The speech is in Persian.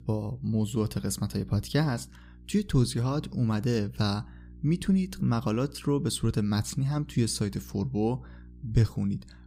با موضوعات قسمت های پادکست توی توضیحات اومده و میتونید مقالات رو به صورت متنی هم توی سایت فوربو بخونید